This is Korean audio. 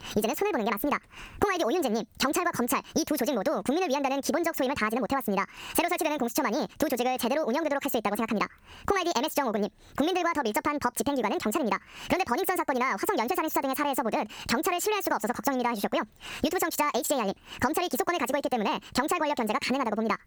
이제는 손을 보는 게 맞습니다. 콩 아이디 오윤재 님, 경찰과 검찰, 이두 조직 모두 국민을 위한다는 기본적 소임을 다하지는 못해왔습니다. 새로 설치되는 공수처만이 두 조직을 제대로 운영되도록 할수 있다고 생각합니다. 콩 아이디 MS정 오군 님, 국민들과 더 밀접한 법 집행기관은 경찰입니다. 그런데 버닝썬 사건이나 화성 연쇄 살인 수사 등의 사례에서 보듯 경찰을 신뢰할 수가 없어서 걱정입니다. 해주셨고요. 유튜브 청취자 HJ알림, 검찰이 기소권을 가지고 있기 때문에 경찰 권력 견제가 가능하다고 봅니다.